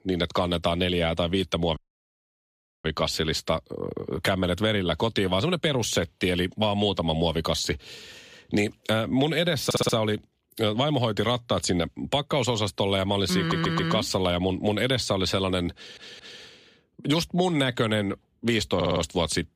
niin että kannetaan neljää tai viittä muovikassilista öö, kämmenet verillä kotiin, vaan semmoinen perussetti, eli vaan muutama muovikassi. Niin öö, mun edessä oli... Ja vaimo hoiti rattaa sinne pakkausosastolle ja mä olin siinä mm-hmm. kassalla. Ja mun, mun edessä oli sellainen, just mun näköinen 15 vuotta